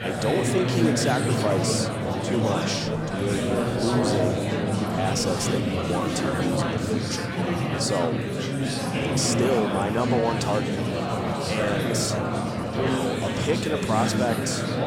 I don't think he would sacrifice too much to where you're losing. Assets that you want to use in the future, so still my number one target, and you know a pick and a prospect